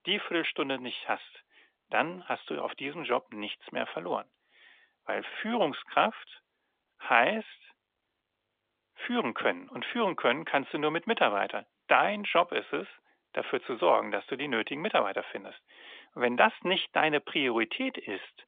die Viertelstunde nicht hast, dann hast du auf diesem Job nichts mehr verloren, weil Führungskraft heißt führen können und führen können kannst du nur mit Mitarbeitern. Dein Job ist es, dafür zu sorgen, dass du die nötigen Mitarbeiter findest. Und wenn das nicht deine Priorität ist,